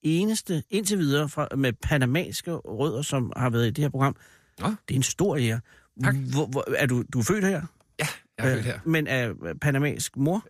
eneste indtil videre fra, med panamanske rødder, som har været i det her program. Nå. Det er en stor ære. Ja. Tak. Hvor, hvor, er du, du er født her? Ja, jeg er født her. Øh, men er panamansk mor?